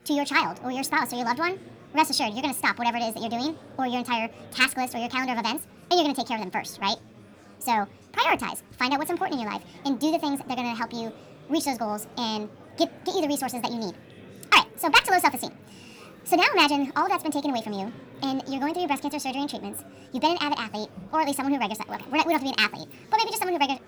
to your child or your spouse or your loved one, rest assured, you're going to stop whatever it is that you're doing or your entire task list or your calendar of events and you're going to take care of them first, right? So, prioritize. Find out what's important in your life and do the things that're going to help you reach those goals and get get you the resources that you need. All right. So, back to low self-esteem. So, now imagine all of that's been taken away from you and you're going through your breast cancer surgery and treatments. You've been an avid athlete, or at least someone who regular. Okay, we're not, we don't have to be an athlete, but maybe just someone who